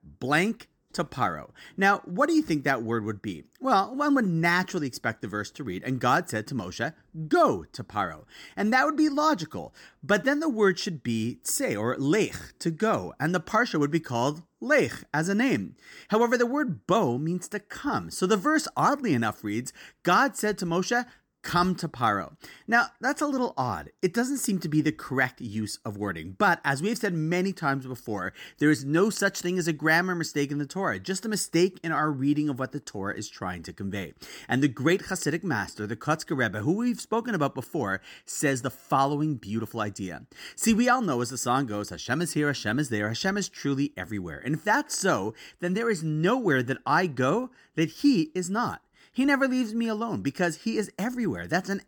Blank now what do you think that word would be well one would naturally expect the verse to read and god said to moshe go to paro and that would be logical but then the word should be tse or lech to go and the parsha would be called lech as a name however the word bo means to come so the verse oddly enough reads god said to moshe Come to Paro. Now, that's a little odd. It doesn't seem to be the correct use of wording. But as we have said many times before, there is no such thing as a grammar mistake in the Torah, just a mistake in our reading of what the Torah is trying to convey. And the great Hasidic master, the Kotzke Rebbe, who we've spoken about before, says the following beautiful idea. See, we all know as the song goes, Hashem is here, Hashem is there, Hashem is truly everywhere. And if that's so, then there is nowhere that I go that he is not. He never leaves me alone because he is everywhere. That's an